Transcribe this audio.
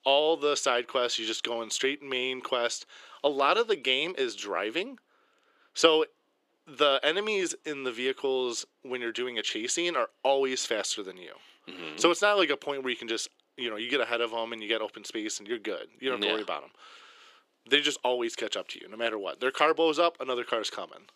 All the side quests, you just go in straight main quest. A lot of the game is driving. So the enemies in the vehicles when you're doing a chasing are always faster than you. Mm-hmm. So it's not like a point where you can just, you know, you get ahead of them and you get open space and you're good. You don't to yeah. worry about them. They just always catch up to you. No matter what. Their car blows up, another car is coming.